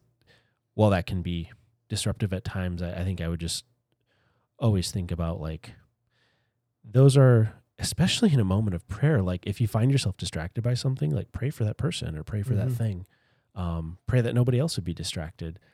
well, that can be. Disruptive at times, I, I think I would just always think about like those are, especially in a moment of prayer. Like, if you find yourself distracted by something, like pray for that person or pray for mm-hmm. that thing. Um, pray that nobody else would be distracted